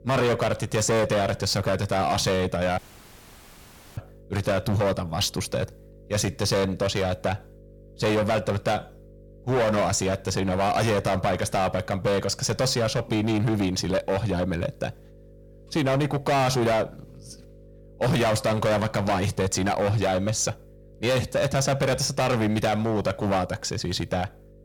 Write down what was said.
Mario Kartit ja CTR, jossa käytetään aseita ja yritetään tuhota vastusteet. Ja sitten sen tosiaan, että se ei ole välttämättä huono asia, että siinä vaan ajetaan paikasta A paikkaan B, koska se tosiaan sopii niin hyvin sille ohjaimelle, että siinä on niinku kaasu ja ohjaustankoja, vaikka vaihteet siinä ohjaimessa, niin et, ethän sä periaatteessa tarvii mitään muuta kuvataksesi sitä,